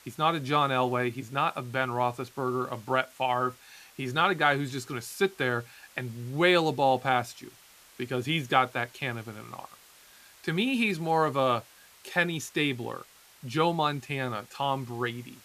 he's not a John Elway, he's not a Ben Roethlisberger, a Brett Favre, he's not a guy who's just going to sit there and whale a ball past you because he's got that cannon in an arm. To me, he's more of a Kenny Stabler, Joe Montana, Tom Brady.